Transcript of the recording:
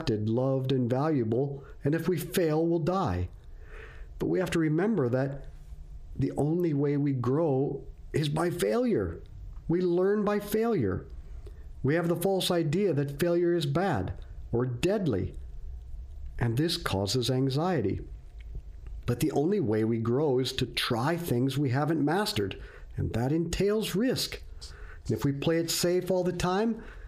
loved, and valuable, and if we fail, we'll die. But we have to remember that the only way we grow is by failure. We learn by failure. We have the false idea that failure is bad or deadly and this causes anxiety but the only way we grow is to try things we haven't mastered and that entails risk and if we play it safe all the time